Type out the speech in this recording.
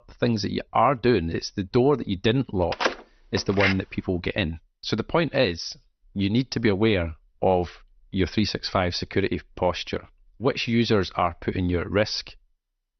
the things that you are doing. It's the door that you didn't lock is the one that people get in. So the point is, you need to be aware of your 365 security posture. Which users are putting you at risk?